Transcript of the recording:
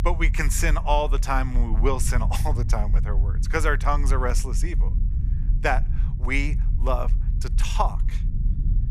but we can sin all the time and we will sin all the time with our words because our tongues are restless evil that we love to talk